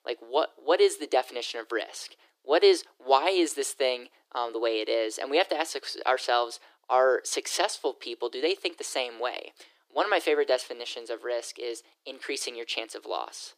Like what what is the definition of risk? What is why is this thing um, the way it is? And we have to ask ourselves: Are successful people do they think the same way? one of my favorite definitions of risk is increasing your chance of loss